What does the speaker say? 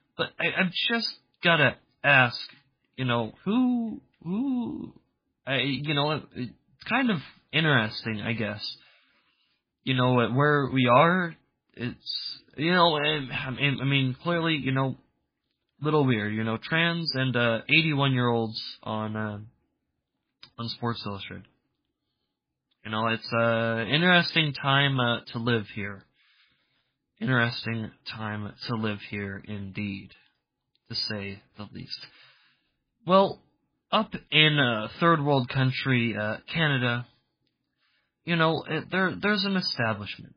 But I, I've just gotta ask, you know, who, who, I, you know, it's kind of interesting, I guess. You know, where we are, it's, you know, I, I mean, clearly, you know, Little weird, you know, trans and eighty-one-year-olds uh, on uh, on Sports Illustrated. You know, it's a uh, interesting time uh, to live here. Interesting time to live here, indeed, to say the least. Well, up in a uh, third-world country, uh, Canada. You know, it, there there's an establishment.